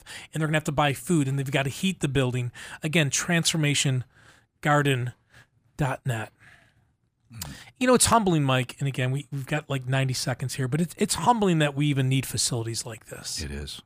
and they're gonna have to buy food, and they've got to heat the building. Again, transformationgarden.net. Mm. You know, it's humbling, Mike. And again, we we've got like 90 seconds here, but it's, it's humbling that we even need facilities like this. It is.